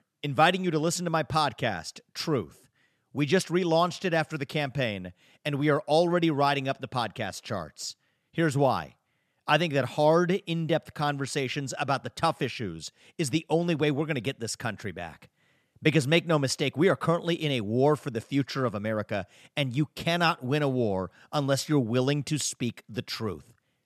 inviting you to listen to my podcast, Truth. We just relaunched it after the campaign, and we are already riding up the podcast charts. Here's why. I think that hard, in depth conversations about the tough issues is the only way we're going to get this country back. Because make no mistake, we are currently in a war for the future of America, and you cannot win a war unless you're willing to speak the truth.